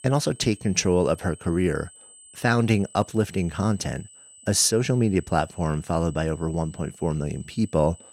and also take control of her career founding uplifting content a social media platform followed by over 1.4 million people,